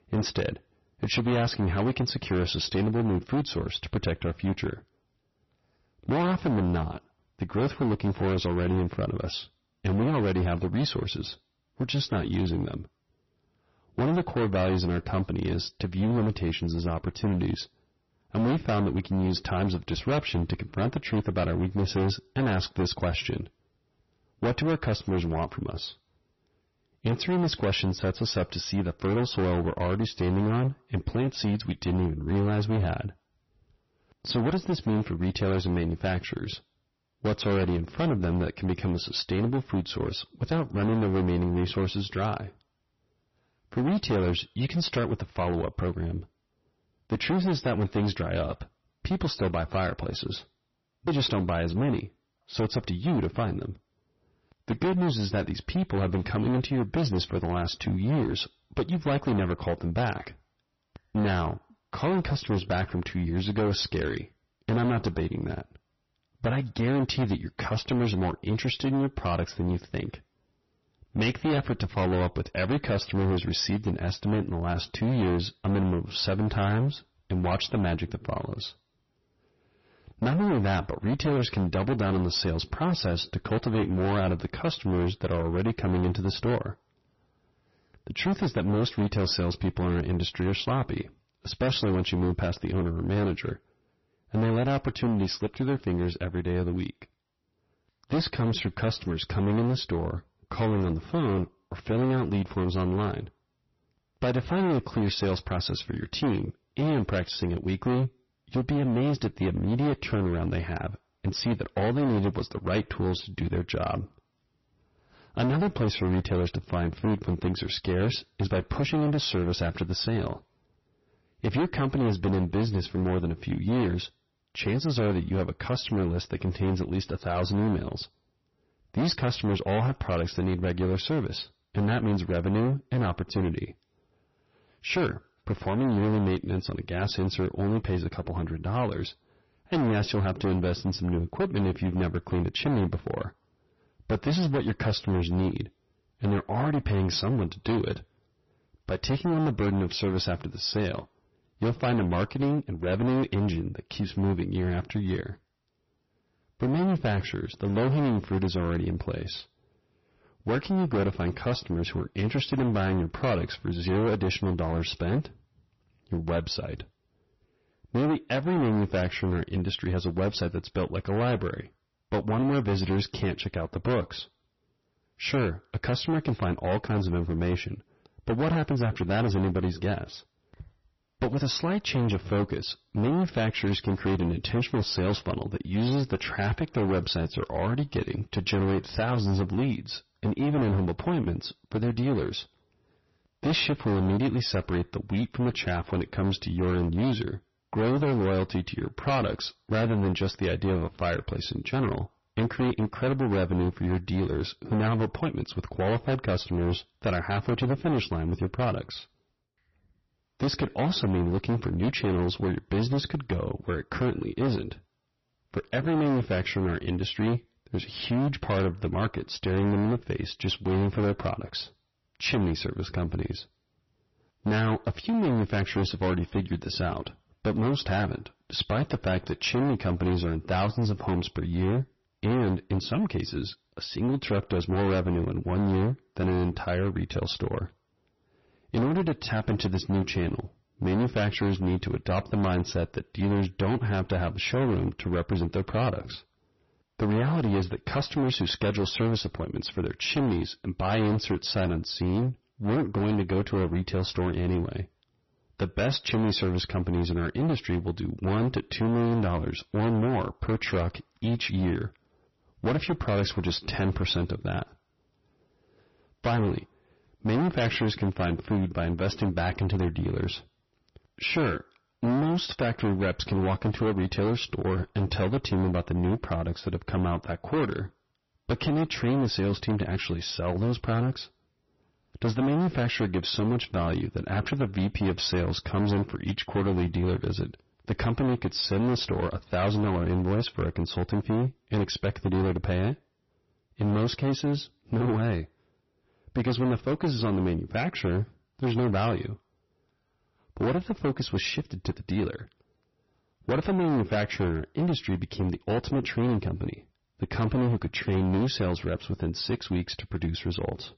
Instead, it should be asking how we can secure a sustainable new food source to protect our future. More often than not, the growth we're looking for is already in front of us, and we already have the resources. We're just not using them. One of the core values in our company is to view limitations as opportunities, and we've found that we can use times of disruption to confront the truth about our weaknesses and ask this question: What do our customers want from us? Answering this question sets us up to see the fertile soil we're already standing on and plant seeds we didn't even realize we had. So what does this mean for retailers and manufacturers? What's already in front of them that can become a sustainable food source without running the remaining resources dry? For retailers, you can start with a follow-up program. The truth is that when things dry up, people still buy fireplaces. They just don't buy as many, so it's up to you to find them. The good news is that these people have been coming into your business for the last 2 years, but you've likely never called them back. Now, Calling customers back from two years ago is scary, and I'm not debating that. But I guarantee that your customers are more interested in your products than you think. Make the effort to follow up with every customer who has received an estimate in the last two years a minimum of seven times, and watch the magic that follows. Not only that, but retailers can double down on the sales process to cultivate more out of the customers that are already coming into the store. The truth is that most retail salespeople in our industry are sloppy. Especially once you move past the owner or manager, and they let opportunities slip through their fingers every day of the week. This comes through customers coming in the store, calling on the phone, or filling out lead forms online. By defining a clear sales process for your team, and practicing it weekly, you'll be amazed at the immediate turnaround they have and see that all they needed was the right tools to do their job. Another place for retailers to find food when things are scarce is by pushing into service after the sale. If your company has been in business for more than a few years, chances are that you have a customer list that contains at least a thousand emails. These customers all have products that need regular service, and that means revenue and opportunity. Sure, performing yearly maintenance on a gas insert only pays a couple hundred dollars, and yes, you'll have to invest in some new equipment if you've never cleaned a chimney before. But this is what your customers need, and they're already paying someone to do it. By taking on the burden of service after the sale, You'll find a marketing and revenue engine that keeps moving year after year. For manufacturers, the low hanging fruit is already in place. Where can you go to find customers who are interested in buying your products for zero additional dollars spent? Your website. Nearly every manufacturer in our industry has a website that's built like a library, but one where visitors can't check out the books. Sure, a customer can find all kinds of information, but what happens after that is anybody's guess. But with a slight change of focus, manufacturers can create an intentional sales funnel that uses the traffic their websites are already getting to generate thousands of leads, and even in-home appointments, for their dealers. This shift will immediately separate the wheat from the chaff when it comes to your end user, grow their loyalty to your products rather than just the idea of a fireplace in general, and create incredible revenue for your dealers who now have appointments with qualified customers that are halfway to the finish line with your products. This could also mean looking for new channels where your business could go where it currently isn't. For every manufacturer in our industry, there's a huge part of the market staring them in the face just waiting for their products chimney service companies. Now, a few manufacturers have already figured this out, but most haven't, despite the fact that chimney companies are in thousands of homes per year, and in some cases, a single truck does more revenue in one year than an entire retail store. In order to tap into this new channel, manufacturers need to adopt the mindset that dealers don't have to have a showroom to represent their products. The reality is that customers who schedule service appointments for their chimneys and buy inserts sight unseen weren't going to go to a retail store anyway. The best chimney service companies in our industry will do $1 to $2 million or more per truck each year. What if your products were just 10% of that? Finally, Manufacturers can find food by investing back into their dealers. Sure, most factory reps can walk into a retailer store and tell the team about the new products that have come out that quarter, but can they train the sales team to actually sell those products? Does the manufacturer give so much value that after the VP of sales comes in for each quarterly dealer visit, the company could send the store a $1,000 invoice for a consulting fee and expect the dealer to pay it? In most cases, no way. Because when the focus is on the manufacturer, there's no value. But what if the focus was shifted to the dealer? What if a manufacturer in our industry became the ultimate training company, the company who could train new sales reps within six weeks to produce results?